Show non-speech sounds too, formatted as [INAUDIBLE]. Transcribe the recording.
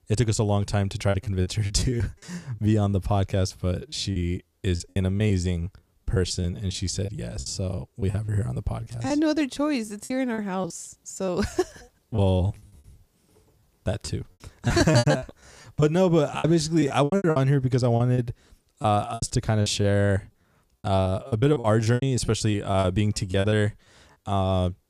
it took us a long time to try to convince her to be on the podcast, but she is an amazing person, and she said yes, so we have her here on the podcast. I had no other choice; it's here in our house, so. [LAUGHS] well, that too, [LAUGHS] [LAUGHS] but no, but I basically I wanted her on here because I wanted uh, us to kind of share uh, a bit of our journey, especially uh, being together. Uh,